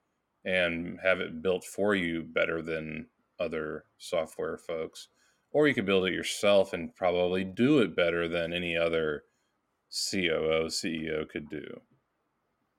and have it built for you better than other software folks. Or you could build it yourself and probably do it better than any other COO, CEO could do.